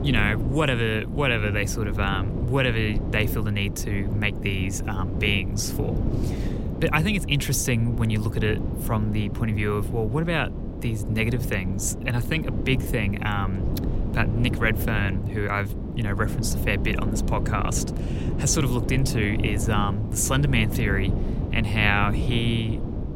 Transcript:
you know whatever, whatever they sort of, um, whatever they feel the need to make these um, beings for. But I think it's interesting when you look at it from the point of view of well, what about these negative things? And I think a big thing that um, Nick Redfern, who I've you know referenced a fair bit on this podcast, has sort of looked into is um, the Slender Man theory and how he